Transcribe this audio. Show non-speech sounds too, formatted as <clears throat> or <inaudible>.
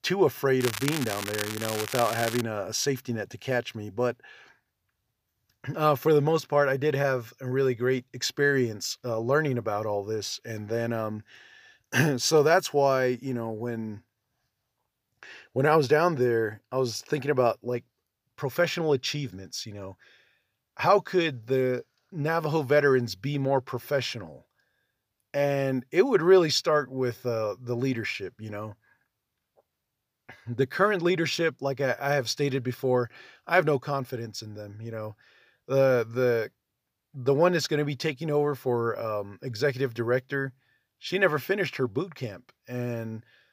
too afraid of being down there you know without having a safety net to catch me but uh for the most part I did have a really great experience uh learning about all this and then um <clears throat> so that's why you know when when I was down there I was thinking about like professional achievements you know how could the Navajo veterans be more professional and it would really start with uh the leadership you know the current leadership, like I have stated before, I have no confidence in them. You know, the the the one that's going to be taking over for um, executive director, she never finished her boot camp, and